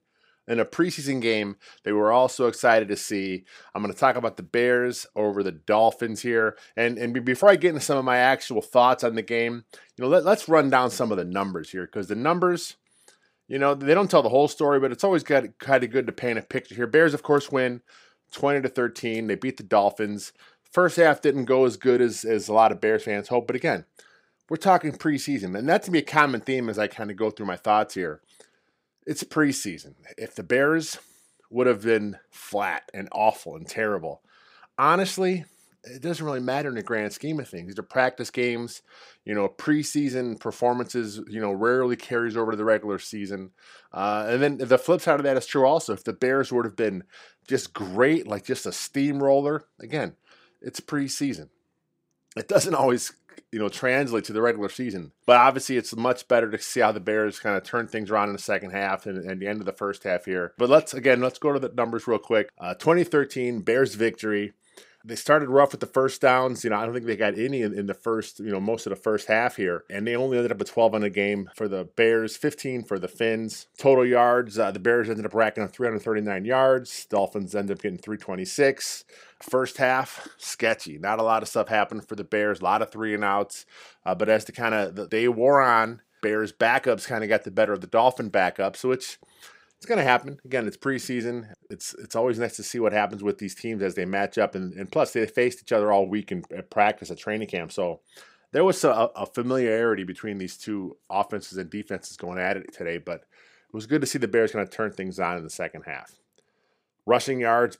in a preseason game. They were all so excited to see. I'm gonna talk about the Bears over the Dolphins here. And and before I get into some of my actual thoughts on the game, you know, let, let's run down some of the numbers here because the numbers. You know, they don't tell the whole story, but it's always got kind of good to paint a picture here. Bears, of course, win 20 to 13. They beat the Dolphins. First half didn't go as good as as a lot of Bears fans hope, but again, we're talking preseason. And that's to be a common theme as I kind of go through my thoughts here. It's preseason. If the Bears would have been flat and awful and terrible, honestly. It doesn't really matter in the grand scheme of things. These are practice games, you know. Preseason performances, you know, rarely carries over to the regular season. Uh, and then the flip side of that is true also. If the Bears would have been just great, like just a steamroller, again, it's preseason. It doesn't always, you know, translate to the regular season. But obviously, it's much better to see how the Bears kind of turn things around in the second half and, and the end of the first half here. But let's again, let's go to the numbers real quick. Uh, Twenty thirteen Bears victory. They started rough with the first downs, you know. I don't think they got any in, in the first, you know, most of the first half here, and they only ended up with 12 on a game for the Bears, 15 for the Finns. Total yards, uh, the Bears ended up racking up 339 yards. Dolphins ended up getting 326. First half, sketchy. Not a lot of stuff happened for the Bears. A lot of three and outs. Uh, but as the kind of the day wore on, Bears backups kind of got the better of the Dolphin backups, so which... It's gonna happen again. It's preseason. It's it's always nice to see what happens with these teams as they match up, and, and plus they faced each other all week in practice at training camp. So there was a, a familiarity between these two offenses and defenses going at it today. But it was good to see the Bears kind of turn things on in the second half. Rushing yards,